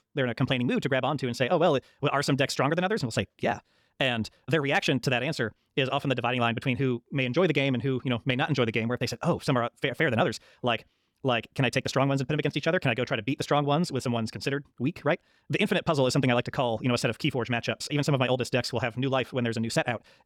they're in a complaining mood to grab onto and say oh well, it, well are some decks stronger than others and we'll say yeah and their reaction to that answer is often the dividing line between who may enjoy the game and who you know may not enjoy the game where if they said oh some are fair fairer than others like like can i take the strong ones and put them against each other can i go try to beat the strong ones with some ones considered weak right the infinite puzzle is something I like to call, you know, a set of keyforge matchups. Even some of my oldest decks will have new life when there's a new set out,